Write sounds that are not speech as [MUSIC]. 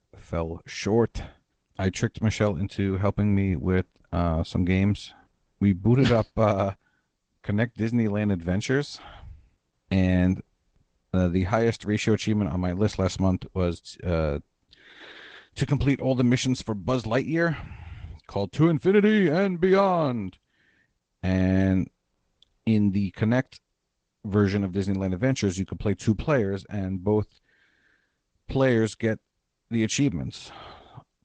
fell short. I tricked Michelle into helping me with uh, some games. We booted [LAUGHS] up uh, Connect Disneyland Adventures and. Uh, the highest ratio achievement on my list last month was uh, to complete all the missions for buzz lightyear called to infinity and beyond and in the connect version of disneyland adventures you could play two players and both players get the achievements